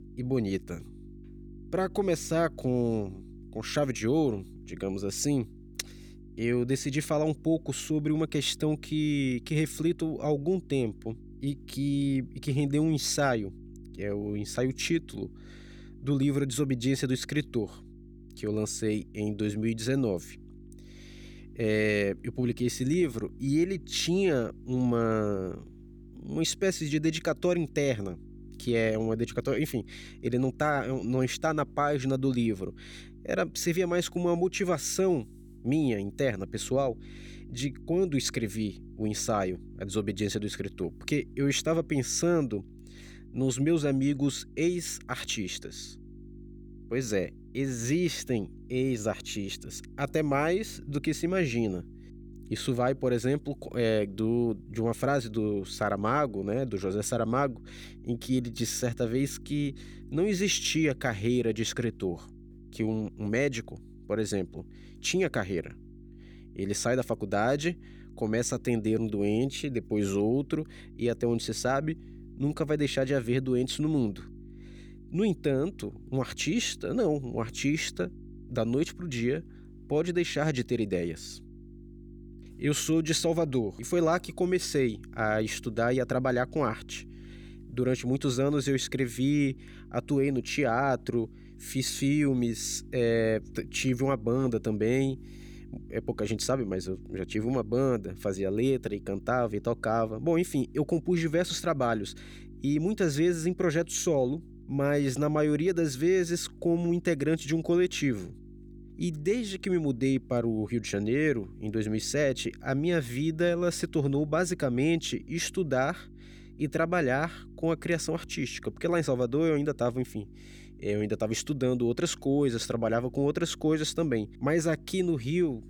e bonita. Para começar com, com chave de ouro, digamos assim, eu decidi falar um pouco sobre uma questão que, que reflito há algum tempo e que, e que rendeu um ensaio, que é o ensaio-título do livro Desobediência do Escritor, que eu lancei em 2019. É, eu publiquei esse livro e ele tinha uma uma espécie de dedicatória interna que é uma dedicatória enfim ele não tá não está na página do livro era servia mais como uma motivação minha interna pessoal de quando escrevi o ensaio a desobediência do escritor porque eu estava pensando nos meus amigos ex artistas pois é existem Ex-artistas, até mais do que se imagina. Isso vai, por exemplo, é, do de uma frase do Saramago, né, do José Saramago, em que ele disse certa vez que não existia carreira de escritor, que um, um médico, por exemplo, tinha carreira. Ele sai da faculdade, começa a atender um doente, depois outro, e até onde se sabe, nunca vai deixar de haver doentes no mundo. No entanto, um artista, não, um artista. Da noite para o dia, pode deixar de ter ideias. Eu sou de Salvador e foi lá que comecei a estudar e a trabalhar com arte. Durante muitos anos eu escrevi, atuei no teatro, fiz filmes, é, t- tive uma banda também. É pouca gente sabe, mas eu já tive uma banda, fazia letra e cantava e tocava. Bom, enfim, eu compus diversos trabalhos e muitas vezes em projetos solo, mas na maioria das vezes, como integrante de um coletivo. E desde que me mudei para o Rio de Janeiro, em 2007, a minha vida ela se tornou basicamente estudar e trabalhar com a criação artística. Porque lá em Salvador eu ainda estava, enfim, eu ainda estava estudando outras coisas, trabalhava com outras coisas também. Mas aqui no Rio,